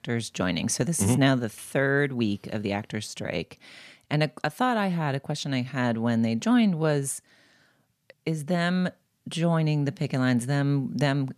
joining. So this mm-hmm. is now the third week of the actors' strike, and a, a thought I had, a question I had when they joined was: Is them joining the picket lines them them